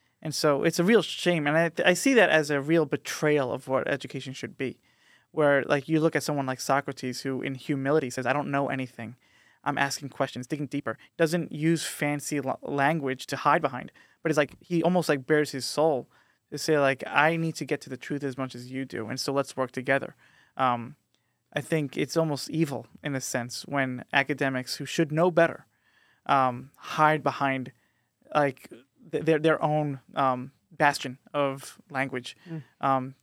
and so it's a real shame. And I, I see that as a real betrayal of what education should be. Where like you look at someone like Socrates, who in humility says, I don't know anything, I'm asking questions, digging deeper, doesn't use fancy l- language to hide behind, but is like he almost like bears his soul. To say like I need to get to the truth as much as you do, and so let's work together. Um, I think it's almost evil in a sense when academics who should know better um, hide behind like th- their their own um, bastion of language mm. um,